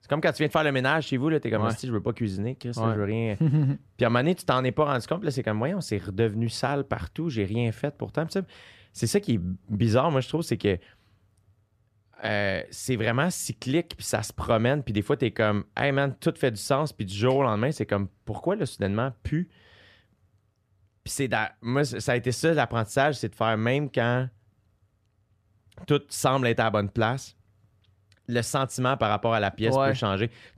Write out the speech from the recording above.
C'est Comme quand tu viens de faire le ménage chez vous là, t'es comme si ouais. je veux pas cuisiner, Chris. Ouais. Hein, je veux rien. puis à un moment donné, tu t'en es pas rendu compte là, c'est comme voyons, on s'est redevenu sale partout, j'ai rien fait pourtant. Ça, c'est ça qui est bizarre, moi je trouve, c'est que euh, c'est vraiment cyclique puis ça se promène. Puis des fois tu es comme, hey man, tout fait du sens. Puis du jour au lendemain, c'est comme pourquoi là soudainement plus. Puis c'est de, moi ça a été ça l'apprentissage, c'est de faire même quand tout semble être à la bonne place. Le sentiment par rapport à la pièce ouais. peut changer.